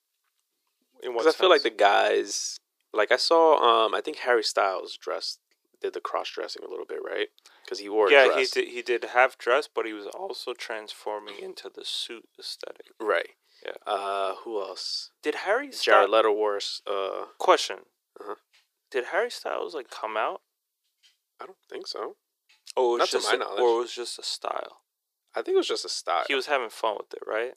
Because I feel like the guys, like I saw, um, I think Harry Styles dressed, did the cross-dressing a little bit, right? Because he wore, yeah, a dress. he did. He did have dress, but he was also transforming into the suit aesthetic, right? Yeah. Uh, who else? Did Harry? Jared Styl- Leto. Uh, question. Uh huh. Did Harry Styles like come out? I don't think so. Oh, not just to my a, knowledge. Or it was just a style. I think it was just a style. He was having fun with it, right?